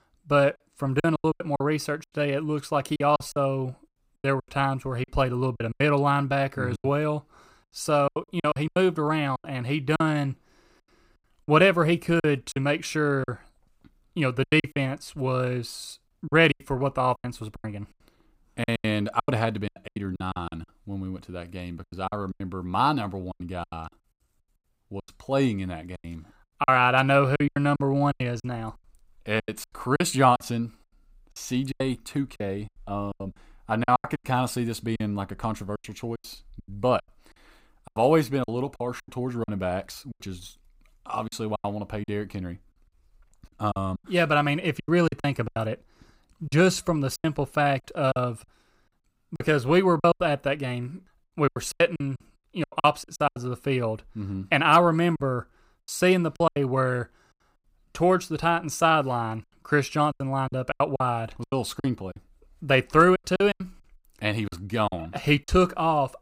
But from doing a little bit more research today, it looks like he also, there were times where he played a little bit of middle linebacker mm-hmm. as well. So, you know, he moved around and he done whatever he could to make sure, you know, the defense was ready for what the offense was bringing. And I would have had to been eight or nine when we went to that game because I remember my number one guy. Was playing in that game. All right, I know who your number one is now. It's Chris Johnson, CJ2K. Um, I now I could kind of see this being like a controversial choice, but I've always been a little partial towards running backs, which is obviously why I want to pay Derrick Henry. Um, yeah, but I mean, if you really think about it, just from the simple fact of because we were both at that game, we were sitting. You know, opposite sides of the field, mm-hmm. and I remember seeing the play where towards the Titans' sideline, Chris Johnson lined up out wide. It was a little screenplay. They threw it to him, and he was gone. He took off.